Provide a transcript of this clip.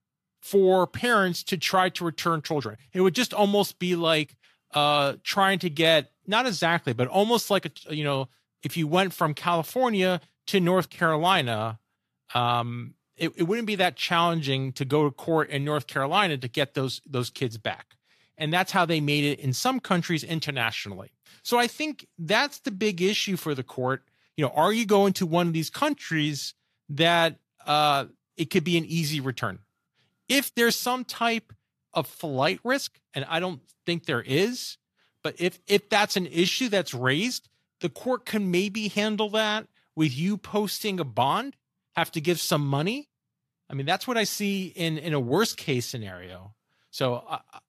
for parents to try to return children. It would just almost be like. Uh, trying to get not exactly but almost like a you know if you went from California to North carolina um, it, it wouldn 't be that challenging to go to court in North Carolina to get those those kids back and that 's how they made it in some countries internationally, so I think that 's the big issue for the court you know are you going to one of these countries that uh, it could be an easy return if there 's some type a flight risk, and I don't think there is. But if if that's an issue that's raised, the court can maybe handle that with you posting a bond, have to give some money. I mean, that's what I see in in a worst case scenario. So